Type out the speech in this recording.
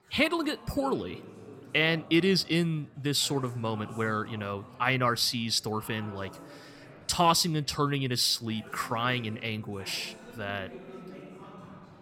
handling it poorly. And it is in this sort of moment where, you know, Einar sees Thorfinn like tossing and turning in his sleep, crying in anguish, that